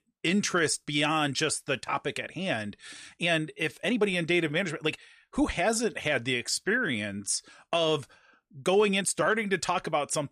interest beyond just the topic at hand and if anybody in data management like who hasn't had the experience of going in starting to talk about